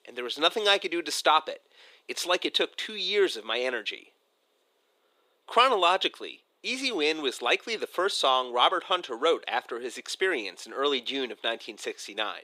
and there was nothing I could do to stop it. It's like it took two years of my energy. Chronologically, Easy Win was likely the first song Robert Hunter wrote after his experience in early June of